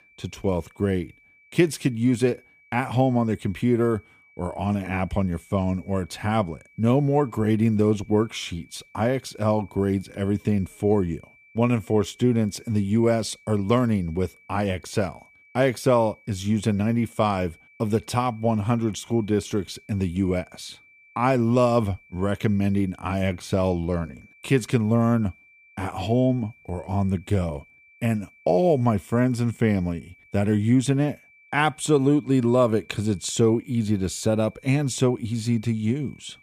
to 12th grade kids could use it at home on their computer or on an app on your phone or a tablet no more grading those worksheets ixl grades everything for you one in four students in the u.s are learning with ixl ixl is used in 95 of the top 100 school districts in the u.s i love recommending ixl learning kids can learn at home or on the go. And all my friends and family that are using it absolutely love it because it's so easy to set up and so easy to use.